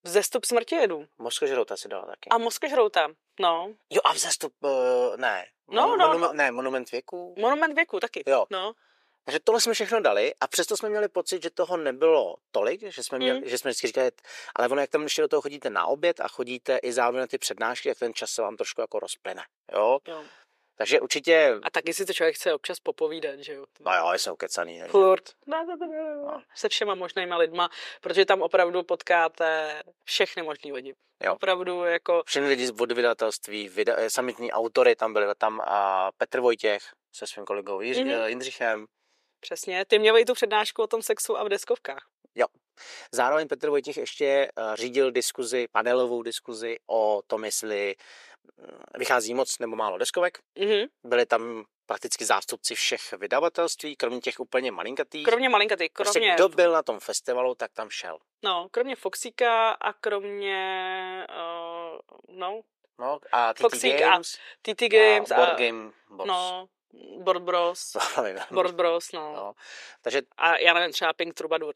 Vzestup smrti jedu. Mořské žrouta si dala taky. A mořské no. Jo, a vzestup uh, ne. Monu, no, no. Monu, ne, monument věku. Monument věku, taky. Jo. No. Takže tohle jsme všechno dali a přesto jsme měli pocit, že toho nebylo tolik, že jsme, měli, mm. že jsme vždycky říkali, ale ono, jak tam ještě do toho chodíte na oběd a chodíte i zároveň na ty přednášky, jak ten čas se vám trošku jako rozplyne. Jo? jo. Takže určitě... A taky si to člověk chce občas popovídat, že jo? No jo, jsou kecaný. Takže... No. Se všema možnýma lidma, protože tam opravdu potkáte všechny možné lidi. Jo. Opravdu jako... Všechny lidi z vydavatelství, vydat... samitní autory tam byly, tam a Petr Vojtěch se svým kolegou Jíř... Jindřichem, Přesně, ty měly tu přednášku o tom sexu a v deskovkách. Jo. Zároveň Petr Vojtěch ještě řídil diskuzi, panelovou diskuzi o tom, jestli vychází moc nebo málo deskovek. Mm-hmm. Byli tam prakticky zástupci všech vydavatelství, kromě těch úplně malinkatých. Kromě malinkatých, kromě... Prostě, kdo rt. byl na tom festivalu, tak tam šel. No, kromě Foxika a kromě... Uh, no. no. A TT Games. TT Games a... No. Bord Bros. Bros, no. Bros, no. no. Takže... a já nevím, třeba Pink Truba